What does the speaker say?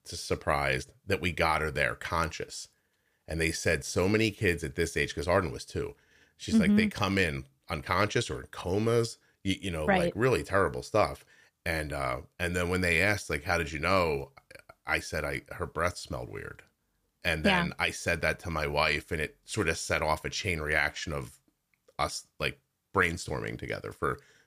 surprised that we got her there conscious and they said so many kids at this age because Arden was two she's mm-hmm. like they come in unconscious or in comas you, you know right. like really terrible stuff and uh and then when they asked like how did you know I said I her breath smelled weird. And then yeah. I said that to my wife, and it sort of set off a chain reaction of us like brainstorming together for